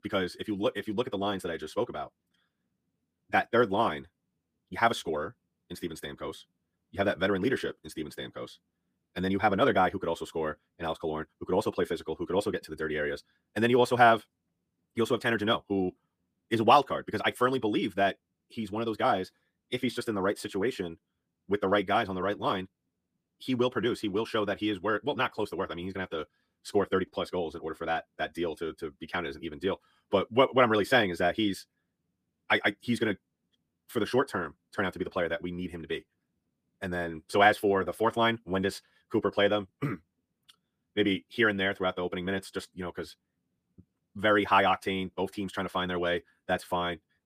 because if you look if you look at the lines that i just spoke about that third line, you have a scorer in Steven Stamkos. You have that veteran leadership in Steven Stamkos. And then you have another guy who could also score in Alex Kalorn, who could also play physical, who could also get into the dirty areas. And then you also have you also have Tanner Janeau, who is a wild card, because I firmly believe that he's one of those guys if he's just in the right situation with the right guys on the right line he will produce he will show that he is worth well not close to worth i mean he's going to have to score 30 plus goals in order for that that deal to to be counted as an even deal but what what i'm really saying is that he's i i he's going to for the short term turn out to be the player that we need him to be and then so as for the fourth line when does cooper play them maybe here and there throughout the opening minutes just you know because very high octane both teams trying to find their way that's fine